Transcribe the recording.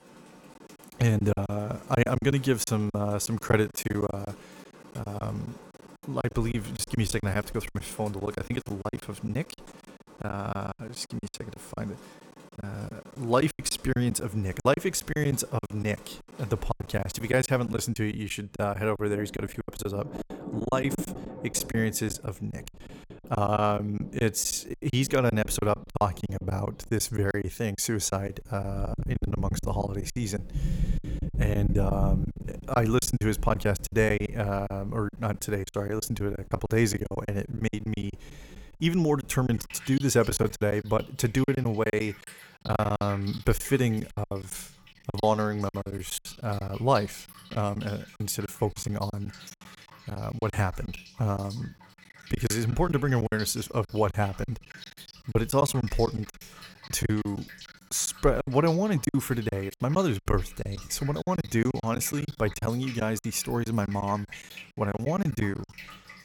and uh, I, I'm gonna give some uh, some credit to uh, um, I believe just give me a second I have to go through my phone to look I think it's life of Nick uh, just give me a second to find it uh, life experience of Nick life experience of Nick at the podcast if you guys haven't listened to it you should uh, head over there he's got a few episodes up life experiences of Nick um, it's he's got an episode up talking about this very thing suicide uh, in and amongst the holiday season. And um, I listened to his podcast today, um, or not today. Sorry, I listened to it a couple days ago, and it made me even more determined to do this episode today. But to do it in a way um, befitting of of honoring my mother's uh, life, um, uh, instead of focusing on uh, what happened, um, because it's important to bring awareness of what happened, but it's also important to. What I want to do for today, it's my mother's birthday. So, what I want to do, honestly, by telling you guys these stories of my mom, what I want to do